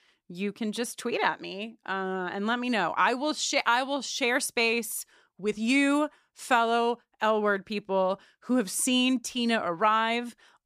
You can just tweet at me uh, and let me know. I will share I will share space with you, fellow L-word people who have seen Tina arrive